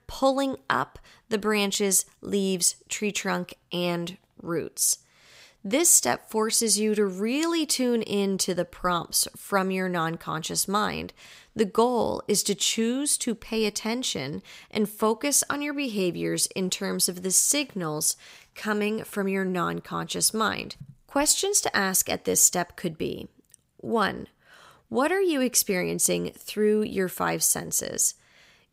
pulling up the branches, leaves, tree trunk, and roots this step forces you to really tune in to the prompts from your non-conscious mind the goal is to choose to pay attention and focus on your behaviors in terms of the signals coming from your non-conscious mind questions to ask at this step could be one what are you experiencing through your five senses